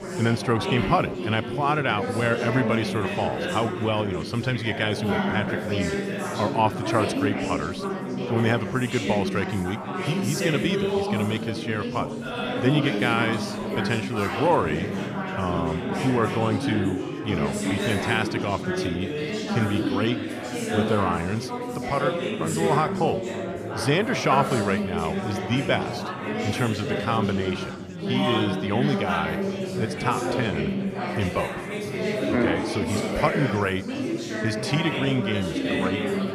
and then strokes game putting. And I plotted out where everybody sort of falls, how well, you know, sometimes you get guys who like Patrick Reed are off the charts great putters, and when they have a pretty good ball striking week, he, he's going to be there. He's going to make his share of putts. Then you get guys potentially like Rory um, who are going to, you know, be fantastic off the tee, can be great with their irons. The putter runs a little hot cold. Xander Shoffley right now is the best. In terms of the combination, he is the only guy that's top 10 in both. Okay. Mm. So he's putting great. His T to green game is great.